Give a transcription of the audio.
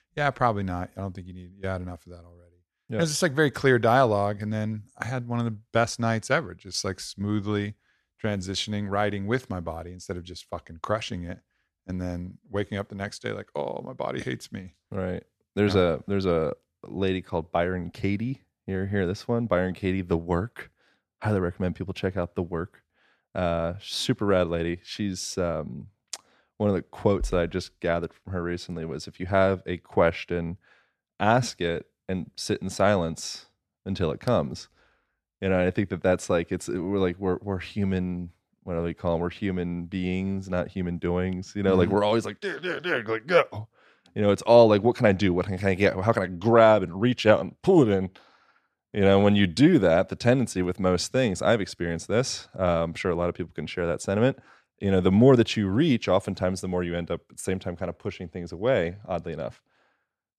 Yeah, probably not. I don't think you need. You had enough of that already. Yeah. It was just like very clear dialogue. And then I had one of the best nights ever. Just like smoothly transitioning, riding with my body instead of just fucking crushing it and then waking up the next day, like, oh, my body hates me. Right. There's yeah. a there's a lady called Byron Katie here, here this one, Byron Katie, The Work. I highly recommend people check out the work. Uh, super rad lady. She's um, one of the quotes that I just gathered from her recently was if you have a question, ask it. And sit in silence until it comes. You know, and I think that that's like, it's, it, we're like, we're we're human, what do they call them? We're human beings, not human doings. You know, like we're always like, go. You know, it's all like, what can I do? What can I get? How can I grab and reach out and pull it in? You know, when you do that, the tendency with most things, I've experienced this. Uh, I'm sure a lot of people can share that sentiment. You know, the more that you reach, oftentimes the more you end up at the same time kind of pushing things away, oddly enough.